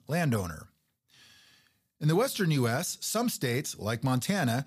landowner. In the western U.S., some states, like Montana,